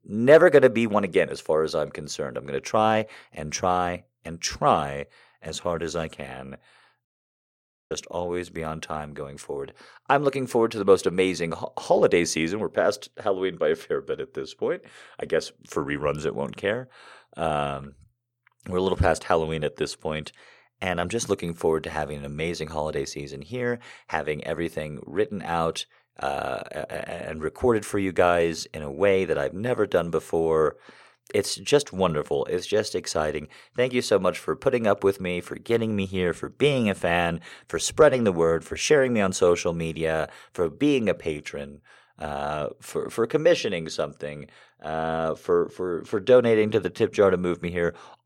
never going to be one again, as far as I'm concerned. I'm going to try and try and try as hard as I can just always be on time going forward. I'm looking forward to the most amazing ho- holiday season. We're past Halloween by a fair bit at this point. I guess for reruns, it won't care. Um, we're a little past Halloween at this point. And I'm just looking forward to having an amazing holiday season here, having everything written out uh, and recorded for you guys in a way that I've never done before. It's just wonderful. It's just exciting. Thank you so much for putting up with me, for getting me here, for being a fan, for spreading the word, for sharing me on social media, for being a patron. Uh, for for commissioning something, uh, for for for donating to the tip jar to move me here,